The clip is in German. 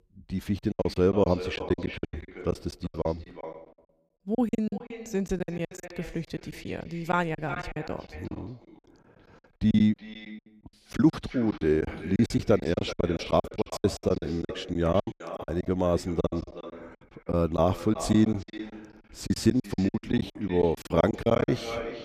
die Fichtinauer selber haben sich schon denken können, dass das die waren. Wohin sind sie denn jetzt geflüchtet, die vier? Die waren ja gar nicht mehr dort. Mhm. Die, Fluchtroute ließ sich dann erst bei dem Strafprozess dann im nächsten Jahr einigermaßen dann äh, nachvollziehen. Sie sind vermutlich über Frankreich